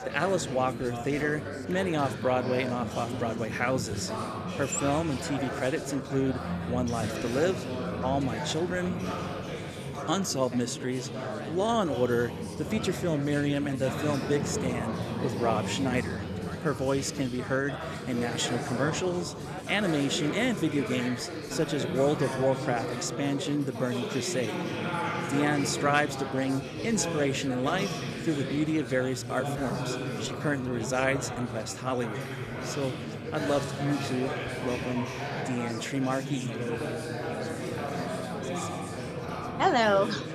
the alice walker theater many off-broadway and off-off-broadway houses her film and TV credits include One Life to Live, All My Children, Unsolved Mysteries, Law and Order, the feature film Miriam, and the film Big Stan with Rob Schneider. Her voice can be heard in national commercials, animation, and video games such as World of Warcraft expansion The Burning Crusade. Deanne strives to bring inspiration and in life through the beauty of various art forms. She currently resides in West Hollywood. So I'd love for you to welcome Deanne Tremarkey. Let's see here. Hello.